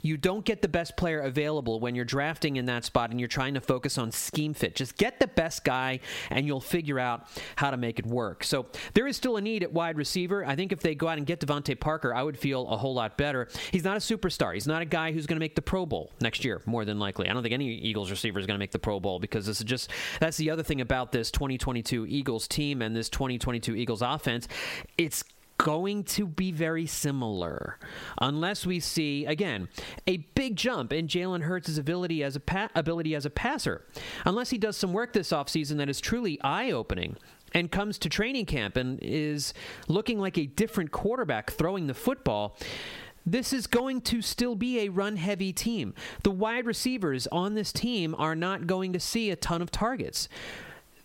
You don't get the best player available when you're drafting in that spot and you're trying to focus on scheme fit. Just get the best guy and you'll figure out how to make it work. So there is still a need at wide receiver. I think if they go out and get Devontae Parker, I would feel a whole lot better. He's not a superstar. He's not a guy who's going to make the Pro Bowl next year, more than likely. I don't think any Eagles receiver is going to make the Pro Bowl because this is just that's the other thing about this 2022 Eagles team and this 2022 Eagles offense. It's going to be very similar unless we see again a big jump in Jalen Hurts's ability as a pa- ability as a passer unless he does some work this offseason that is truly eye-opening and comes to training camp and is looking like a different quarterback throwing the football this is going to still be a run heavy team the wide receivers on this team are not going to see a ton of targets